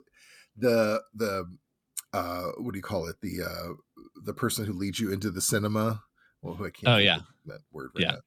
the the uh what do you call it the uh the person who leads you into the cinema. Well, who I can't oh yeah, that word. Right yeah,